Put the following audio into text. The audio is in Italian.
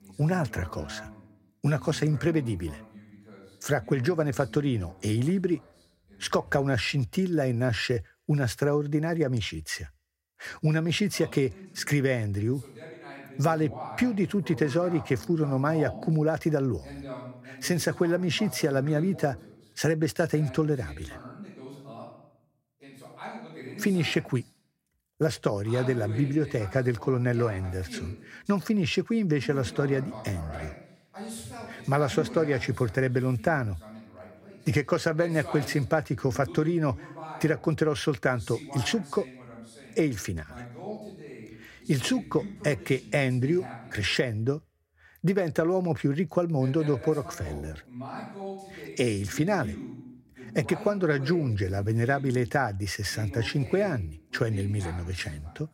un'altra cosa, una cosa imprevedibile. Fra quel giovane fattorino e i libri scocca una scintilla e nasce una straordinaria amicizia. Un'amicizia che, scrive Andrew, vale più più di tutti i tesori che furono mai accumulati dall'uomo. Senza quell'amicizia la mia vita sarebbe stata intollerabile. Finisce qui la storia della biblioteca del colonnello Anderson. Non finisce qui invece la storia di Andrew. Ma la sua storia ci porterebbe lontano. Di che cosa avvenne a quel simpatico fattorino ti racconterò soltanto il succo e il finale. Il succo è che Andrew crescendo, diventa l'uomo più ricco al mondo dopo Rockefeller. E il finale è che quando raggiunge la venerabile età di 65 anni, cioè nel 1900,